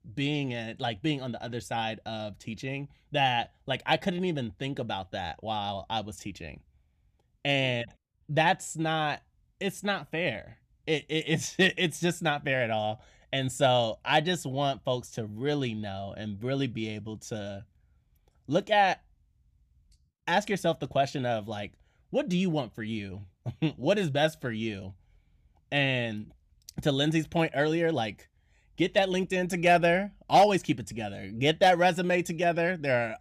being a, like being on the other side of teaching that like I couldn't even think about that while I was teaching and that's not it's not fair it, it, it's it, it's just not fair at all and so I just want folks to really know and really be able to look at ask yourself the question of like what do you want for you what is best for you and to lindsay's point earlier like, get that linkedin together always keep it together get that resume together there are